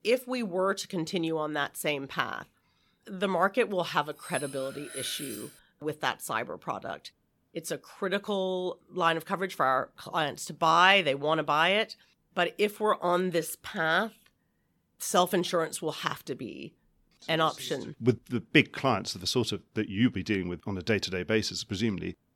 if we were to continue on that same path the market will have a credibility issue with that cyber product it's a critical line of coverage for our clients to buy. They want to buy it. But if we're on this path, self-insurance will have to be so an option. With the big clients of the sort of that you will be dealing with on a day-to-day basis, presumably,